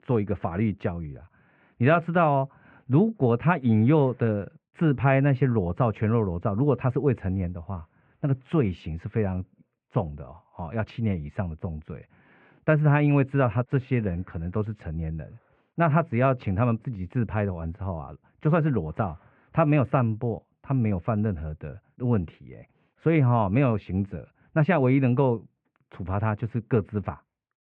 做一个法律教育了。你要知,知道哦，如果他引诱的自拍那些裸照、全裸裸照，如果他是未成年的话，那个罪行是非常重的哦,哦，要七年以上的重罪。但是他因为知道他这些人可能都是成年人，那他只要请他们自己自拍的完之后啊，就算是裸照，他没有散播，他没有犯任何的问题，哎，所以哈、哦、没有刑责。那现在唯一能够处罚他就是各资法。